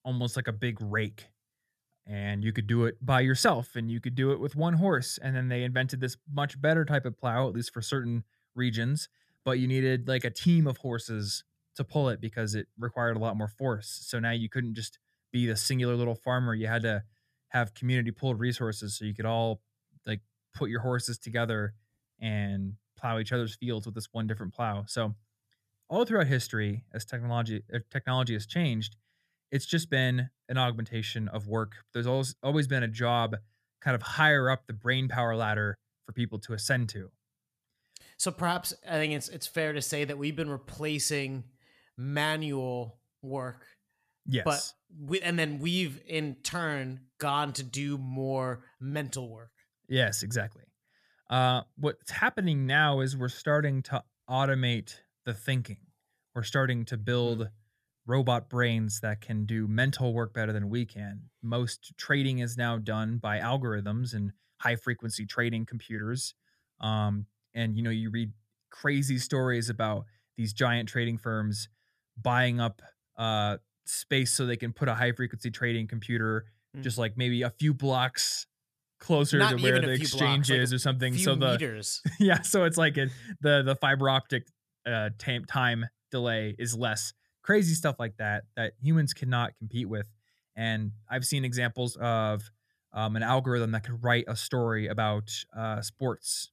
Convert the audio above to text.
almost like a big rake, and you could do it by yourself and you could do it with one horse. And then they invented this much better type of plow, at least for certain regions, but you needed like a team of horses to pull it because it required a lot more force. So now you couldn't just be the singular little farmer, you had to have community pulled resources so you could all like put your horses together. And plow each other's fields with this one different plow. So, all throughout history, as technology uh, technology has changed, it's just been an augmentation of work. There's always always been a job kind of higher up the brain power ladder for people to ascend to. So perhaps I think it's it's fair to say that we've been replacing manual work. Yes. But we, and then we've in turn gone to do more mental work. Yes. Exactly. What's happening now is we're starting to automate the thinking. We're starting to build Mm. robot brains that can do mental work better than we can. Most trading is now done by algorithms and high frequency trading computers. Um, And you know, you read crazy stories about these giant trading firms buying up uh, space so they can put a high frequency trading computer Mm. just like maybe a few blocks closer Not to where the exchange blocks, like is or something so meters. the yeah so it's like a, the the fiber optic uh t- time delay is less crazy stuff like that that humans cannot compete with and i've seen examples of um an algorithm that could write a story about a sports